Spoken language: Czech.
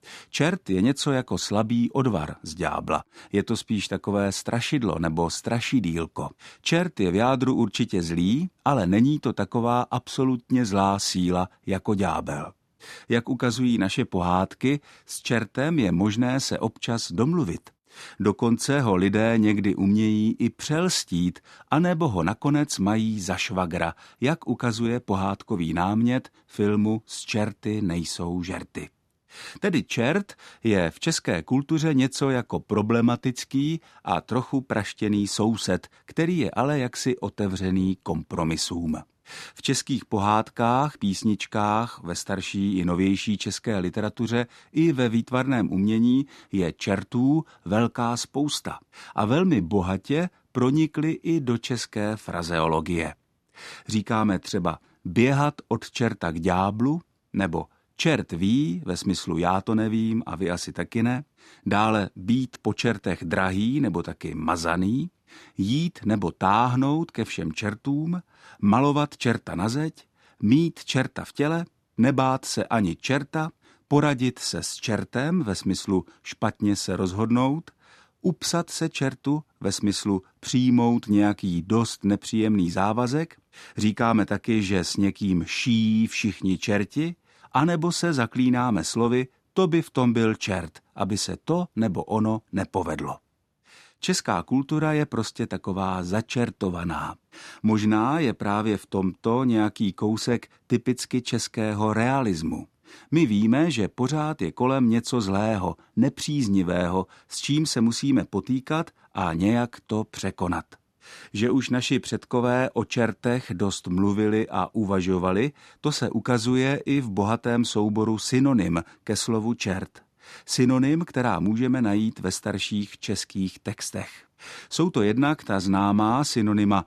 čert je něco jako slabý odvar z ďábla je to spíš takové strašidlo nebo strašidílko čert je v jádru určitě zlý ale není to taková absolutně zlá síla jako ďábel jak ukazují naše pohádky s čertem je možné se občas domluvit Dokonce ho lidé někdy umějí i přelstít, anebo ho nakonec mají za švagra, jak ukazuje pohádkový námět filmu S čerty nejsou žerty. Tedy čert je v české kultuře něco jako problematický a trochu praštěný soused, který je ale jaksi otevřený kompromisům. V českých pohádkách, písničkách, ve starší i novější české literatuře, i ve výtvarném umění je čertů velká spousta. A velmi bohatě pronikly i do české frazeologie. Říkáme třeba běhat od čerta k dňáblu nebo Čert ví, ve smyslu já to nevím a vy asi taky ne, dále být po čertech drahý nebo taky mazaný, jít nebo táhnout ke všem čertům, malovat čerta na zeď, mít čerta v těle, nebát se ani čerta, poradit se s čertem, ve smyslu špatně se rozhodnout, upsat se čertu, ve smyslu přijmout nějaký dost nepříjemný závazek, říkáme taky, že s někým ší všichni čerti, a nebo se zaklínáme slovy, to by v tom byl čert, aby se to nebo ono nepovedlo. Česká kultura je prostě taková začertovaná. Možná je právě v tomto nějaký kousek typicky českého realismu. My víme, že pořád je kolem něco zlého, nepříznivého, s čím se musíme potýkat a nějak to překonat. Že už naši předkové o čertech dost mluvili a uvažovali, to se ukazuje i v bohatém souboru synonym ke slovu čert. Synonym, která můžeme najít ve starších českých textech. Jsou to jednak ta známá synonyma